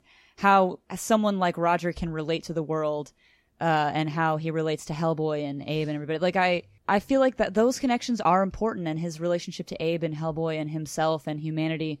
how someone like Roger can relate to the world, uh, and how he relates to Hellboy and Abe and everybody—like I—I feel like that those connections are important, and his relationship to Abe and Hellboy and himself and humanity,